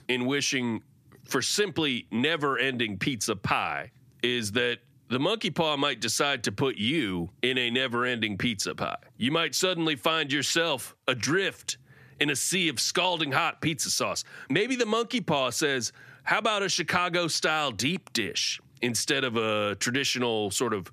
in wishing for simply never ending pizza pie is that the monkey paw might decide to put you in a never ending pizza pie. You might suddenly find yourself. Adrift in a sea of scalding hot pizza sauce. Maybe the monkey paw says, How about a Chicago style deep dish instead of a traditional sort of